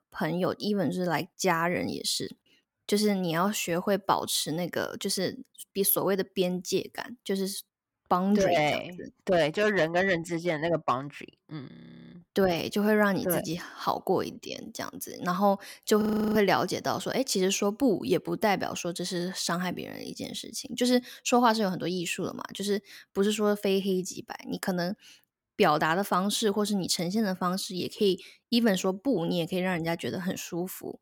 朋友，even 就是来家人也是，就是你要学会保持那个，就是比所谓的边界感，就是 boundary，對,对，就是人跟人之间的那个 boundary，嗯，对，就会让你自己好过一点这样子，然后就会了解到说，哎、欸，其实说不也不代表说这是伤害别人的一件事情，就是说话是有很多艺术的嘛，就是不是说非黑即白，你可能。表达的方式，或是你呈现的方式，也可以 even 说不，你也可以让人家觉得很舒服